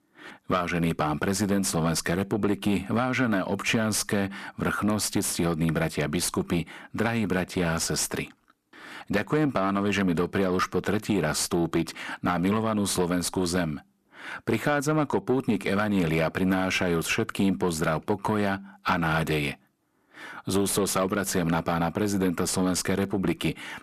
Vážený pán prezident Slovenskej republiky, vážené občianské vrchnosti, ctihodní bratia biskupy, drahí bratia a sestry. Ďakujem pánovi, že mi doprial už po tretí raz stúpiť na milovanú slovenskú zem. Prichádzam ako pútnik Evanielia, prinášajúc všetkým pozdrav pokoja a nádeje. Z ústou sa obraciam na pána prezidenta Slovenskej republiky.